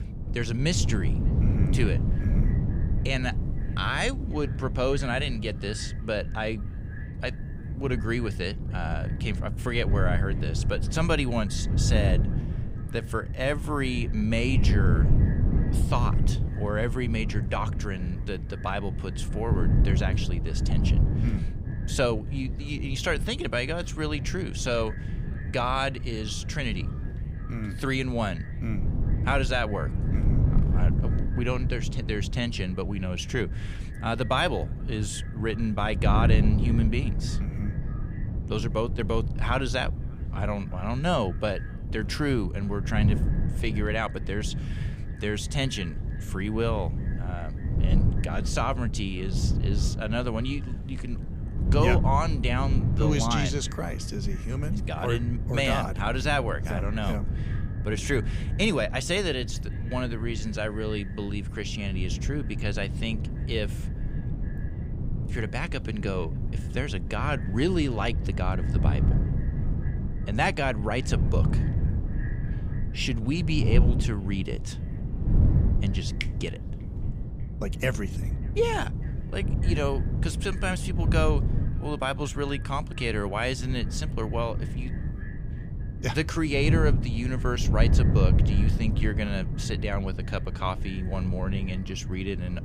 there's a mystery mm-hmm. to it mm-hmm. and I would propose and I didn't get this, but I I would agree with it. Uh came from, I forget where I heard this, but somebody once said that for every major thought or every major doctrine that the Bible puts forward, there's actually this tension. Mm. So you, you you start thinking about it, it's really true. So God is trinity. Mm. 3 and 1. Mm. How does that work? Mm-hmm. I, we don't. There's, t- there's tension, but we know it's true. Uh, the Bible is written by God and human beings. Mm-hmm. Those are both. They're both. How does that? I don't. I don't know. But they're true, and we're trying to f- figure it out. But there's there's tension. Free will uh, and God's sovereignty is is another one. You you can go yep. on down the line. Who is line. Jesus Christ? Is he human? He's God and man. Or God. How does that work? God. I don't know. Yeah. But it's true. Anyway, I say that it's one of the reasons I really believe Christianity is true because I think if, if you're to back up and go if there's a god really like the god of the Bible and that god writes a book should we be able to read it and just get it like everything. Yeah. Like, you know, cuz sometimes people go well the Bible's really complicated or why isn't it simpler? Well, if you yeah. The creator of the universe writes a book. Do you think you're going to sit down with a cup of coffee one morning and just read it and